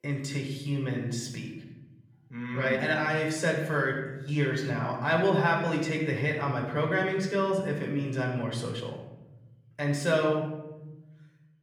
into human speak. Mm. Right. And I've said for years now, I will happily take the hit on my programming skills if it means I'm more social. And so